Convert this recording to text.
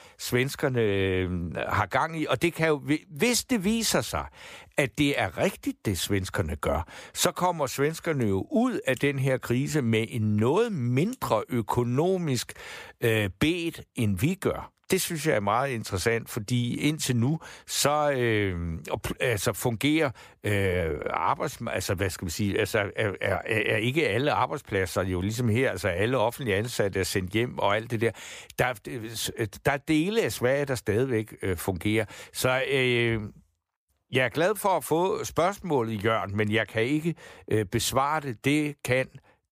svenskerne har gang i. Og det kan jo, hvis det viser sig, at det er rigtigt, det svenskerne gør, så kommer svenskerne jo ud af den her krise med en noget mindre økonomisk bed, end vi gør det synes jeg er meget interessant, fordi indtil nu så øh, altså fungerer øh, arbejds altså hvad skal vi sige altså er, er, er ikke alle arbejdspladser jo ligesom her altså alle offentlige ansatte er sendt hjem og alt det der der, der er dele af svaret der stadigvæk øh, fungerer, så øh, jeg er glad for at få i Jørgen, men jeg kan ikke øh, besvare det det kan øh,